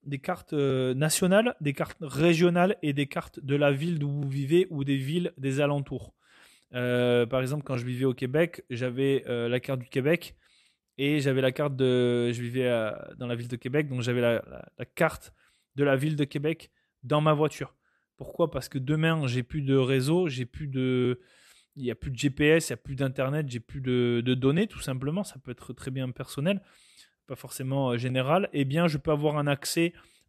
des cartes euh, nationales, des cartes régionales et des cartes de la ville d'où vous vivez ou des villes des alentours. Euh, par exemple, quand je vivais au Québec, j'avais euh, la carte du Québec et j'avais la carte de... Je vivais euh, dans la ville de Québec, donc j'avais la, la, la carte de la ville de Québec dans ma voiture. Pourquoi Parce que demain, je n'ai plus de réseau, il n'y a plus de GPS, il n'y a plus d'Internet, je n'ai plus de, de données, tout simplement. Ça peut être très bien personnel, pas forcément général. Eh bien, je peux avoir un accès